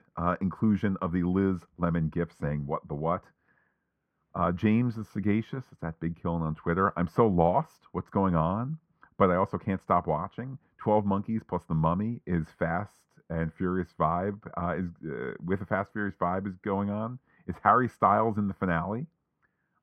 Uh, inclusion of the Liz Lemon GIF saying, What the what? Uh, James is sagacious. It's that Big killing on Twitter. I'm so lost. What's going on? But I also can't stop watching. 12 Monkeys plus the Mummy is fast and furious vibe, uh, is uh, with a fast, furious vibe, is going on. It's Harry Styles in the finale.